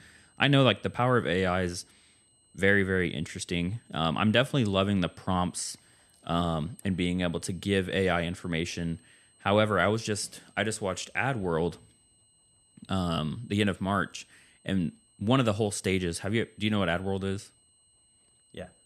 i know like the power of ai is very very interesting um, i'm definitely loving the prompts um, and being able to give ai information however i was just i just watched ad world um, the end of march and one of the whole stages have you do you know what AdWorld is yeah